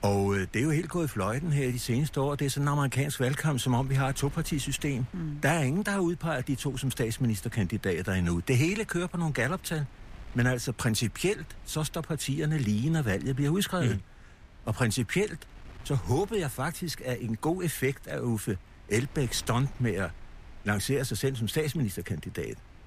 Og øh, det er jo helt gået i fløjten her i de seneste år, det er sådan en amerikansk valgkamp, som om vi har et topartisystem. Mm. Der er ingen, der har udpeget de to som statsministerkandidater endnu. Det hele kører på nogle galloptal, men altså principielt, så står partierne lige, når valget bliver udskrevet. Mm. Og principielt, så håbede jeg faktisk, at en god effekt af Uffe Elbæk stund med at lancere sig selv som statsministerkandidat.